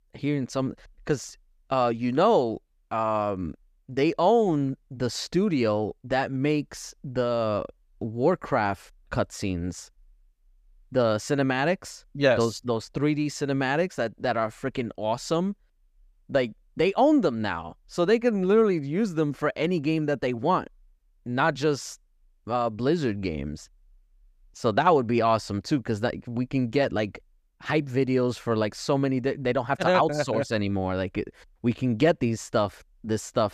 hearing some because uh you know, um they own the studio that makes the Warcraft cutscenes, the cinematics. Yeah. those those 3D cinematics that, that are freaking awesome. Like they own them now. So they can literally use them for any game that they want, not just uh, Blizzard games. So that would be awesome too, because like we can get like hype videos for like so many. Di- they don't have to outsource yeah. anymore. Like it, we can get these stuff, this stuff